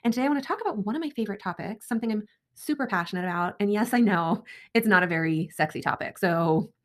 And today I want to talk about one of my favorite topics, something I'm super passionate about and yes i know it's not a very sexy topic so